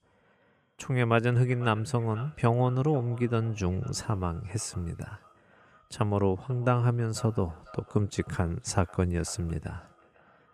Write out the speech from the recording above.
총에 맞은 흑인 남성은 병원으로 옮기던 중 사망했습니다. 참으로 황당하면서도 또 끔찍한 사건이었습니다.